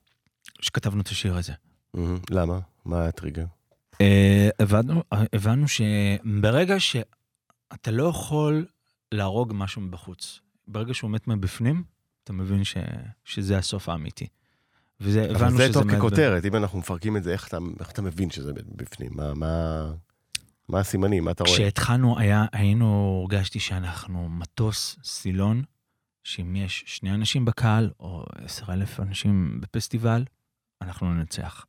שכתבנו את השיר הזה. למה? מה היה הטריגר? הבנו שברגע שאתה לא יכול להרוג משהו מבחוץ. ברגע שהוא מת מבפנים, אתה מבין ש... שזה הסוף האמיתי. וזה, אבל הבנו זה טוב זה ככותרת, ו... אם אנחנו מפרקים את זה, איך אתה, איך אתה מבין שזה מת בפנים? מה, מה, מה הסימנים, מה אתה רואה? כשהתחלנו, היינו, הורגשתי שאנחנו מטוס סילון, שאם יש שני אנשים בקהל, או עשרה אלף אנשים בפסטיבל, אנחנו ננצח.